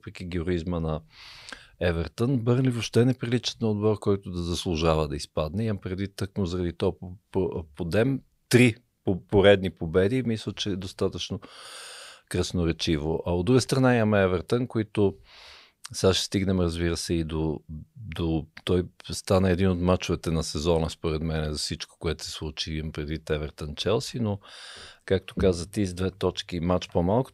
героизма на Евертън, Бърли въобще не приличат на отбор, който да заслужава да изпадне. Имам преди тъкно заради то подем три поредни победи, мисля, че е достатъчно красноречиво. А от друга страна имаме Евертън, които сега ще стигнем, разбира се, и до, до... Той стана един от мачовете на сезона, според мен, за всичко, което се случи преди Тевертън Челси, но, както каза ти, с две точки и мач по-малко.